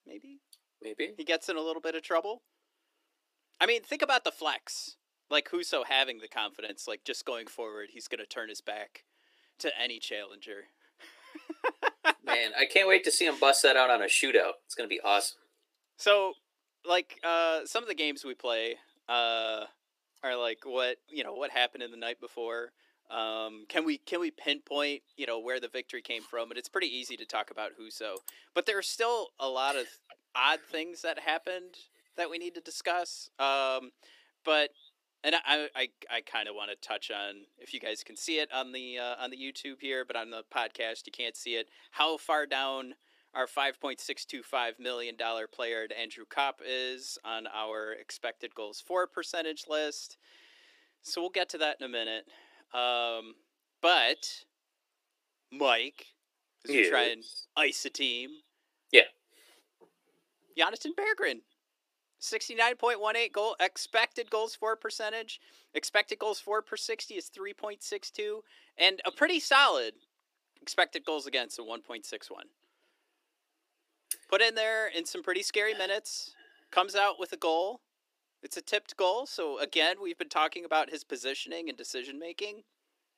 maybe maybe he gets in a little bit of trouble I mean think about the flex like whoso having the confidence like just going forward he's gonna turn his back to any challenger man I can't wait to see him bust that out on a shootout it's gonna be awesome so like uh some of the games we play uh are like what you know what happened in the night before um, can we can we pinpoint you know where the victory came from and it's pretty easy to talk about who so but there're still a lot of odd things that happened that we need to discuss um, but and i i i kind of want to touch on if you guys can see it on the uh, on the youtube here but on the podcast you can't see it how far down our $5.625 million player, to Andrew Kopp, is on our expected goals for percentage list. So we'll get to that in a minute. Um, but Mike, as he try is he trying to ice a team? Yeah. Jonathan Berggren, 69.18 goal, expected goals for percentage. Expected goals for per 60 is 3.62 and a pretty solid expected goals against a 1.61 put in there in some pretty scary minutes comes out with a goal it's a tipped goal so again we've been talking about his positioning and decision making